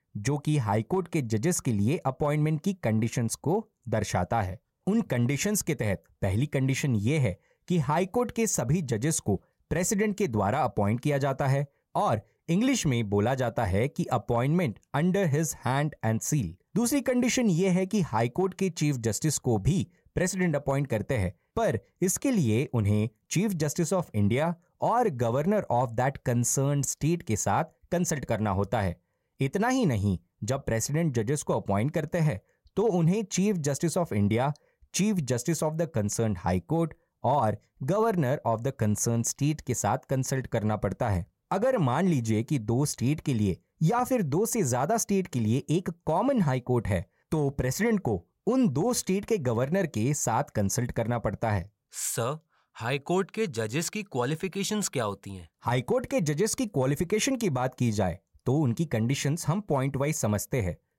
जो कि high high court के जजेस के लिए अपॉइंटमेंट की कंडीशन को दर्शाता है उन कंडीशन के तहत पहली कंडीशन ये है कि हाईकोर्ट के सभी जजेस को प्रेसिडेंट के द्वारा अपॉइंट किया जाता है और इंग्लिश में बोला जाता है कि appointment under his hand and seal दूसरी कंडीशन यह है कि हाई कोर्ट के चीफ जस्टिस को भी प्रेसिडेंट अपॉइंट करते हैं पर इसके लिए उन्हें चीफ जस्टिस ऑफ इंडिया और governor of that concern state के साथ कंसल्ट करना होता है इतना ही नहीं जब प्रेसिडेंट जजेस को अपॉइंट करते हैं तो उन्हें chief justice of India chief justice of the concern high court और governor of the concern state के साथ कंसल्ट करना पड़ता है अगर मान लीजिए कि दो स्टेट के लिए या फिर दो से ज्यादा स्टेट के लिए एक कॉमन हाई कोर्ट है तो प्रेसिडेंट को उन दो स्टेट के गवर्नर के साथ कंसल्ट करना पड़ता है सर कोर्ट के जजेस की क्वालिफिकेशन क्या होती है हाईकोर्ट के जजेस की क्वालिफिकेशन की बात की जाए तो उनकी कंडीशन हम पॉइंट वाइज समझते हैं